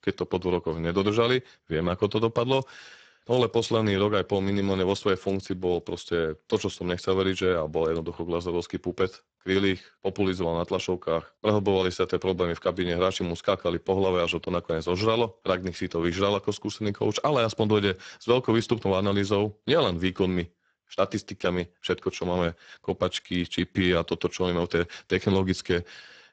keď to po dvoch rokoch nedodržali, vieme ako to dopadlo. No ale posledný rok aj po minimálne vo svojej funkcii bol proste to, čo som nechcel veriť, že ja bol jednoducho glazerovský pupet Krílich, populizoval na tlačovkách, prehobovali sa tie problémy v kabíne, hráči, mu skákali po hlave, až ho to nakoniec ožralo. Ragník si to vyžral ako skúsený kouč, ale aspoň dojde s veľkou výstupnou analýzou, nielen výkonmi, štatistikami, všetko, čo máme, kopačky, čipy a toto, čo oni majú, tie technologické